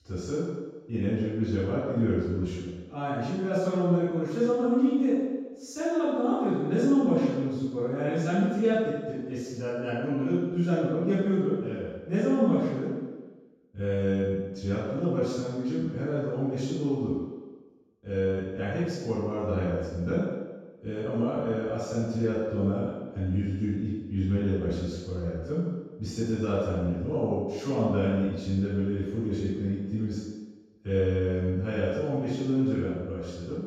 yine cümbül cemaat gidiyoruz buluşmaya. Aynen şimdi biraz sonra onları konuşacağız ama öncelikle sen abi ne yapıyordun? Ne zaman başladın bu spora? Yani sen bir triatlettin eskiden yani bunları düzenli olarak yapıyordun. Evet. evet. Ne zaman başladın? E, triatlona başlangıcım herhalde 15 yıl oldu. E, yani hep spor vardı hayatımda. E, ama e, Asen Triatlona hani yüzcü, ilk yüzmeyle başladı spor hayatım. Bisiklete zaten biliyordum ama o şu anda hani içinde böyle bir furya şeklinde gittiğimiz ee, hayatım 15 yıl önce ben başladım.